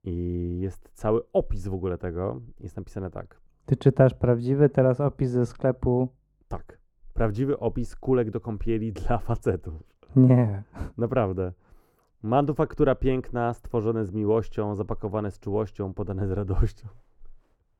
I jest cały opis w ogóle tego. Jest napisane tak. Ty czytasz prawdziwy teraz opis ze sklepu? Tak. Prawdziwy opis kulek do kąpieli dla facetów. Nie. Naprawdę. Mandufaktura piękna, stworzone z miłością, zapakowane z czułością, podane z radością.